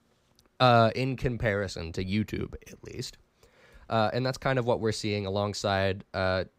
uh in comparison to youtube at least uh and that's kind of what we're seeing alongside uh